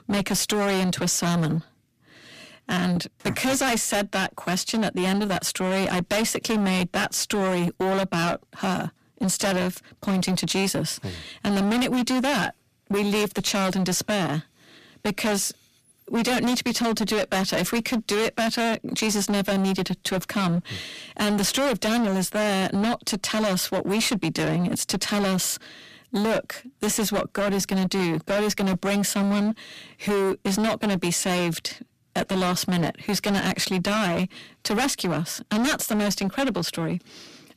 make a story into a sermon. And because I said that question at the end of that story, I basically made that story all about her instead of pointing to Jesus. Mm. And the minute we do that, we leave the child in despair because we don't need to be told to do it better. If we could do it better, Jesus never needed to have come. Mm. And the story of Daniel is there not to tell us what we should be doing, it's to tell us look, this is what God is going to do. God is going to bring someone who is not going to be saved. At the last minute, who's going to actually die to rescue us? And that's the most incredible story.